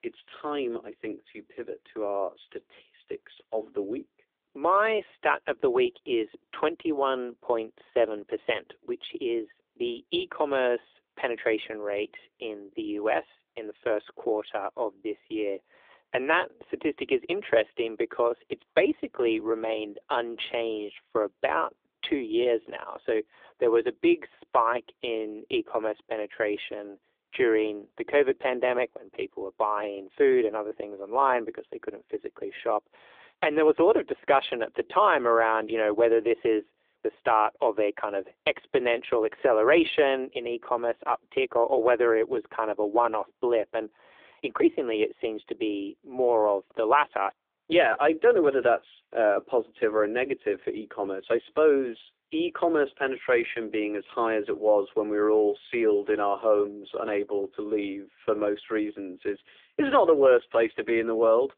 it's time, I think, to pivot to our statistics of the week. My stat of the week is 21.7%, which is the e commerce penetration rate in the US in the first quarter of this year. And that statistic is interesting because it's basically remained unchanged for about two years now. So there was a big spike in e-commerce penetration during the COVID pandemic when people were buying food and other things online because they couldn't physically shop. And there was a lot of discussion at the time around, you know, whether this is the start of a kind of exponential acceleration in e-commerce uptick or, or whether it was kind of a one-off blip. And increasingly it seems to be more of the latter. Yeah, I don't know whether that's uh, a positive or a negative for e-commerce. I suppose e-commerce penetration being as high as it was when we were all sealed in our homes, unable to leave for most reasons, is is not the worst place to be in the world.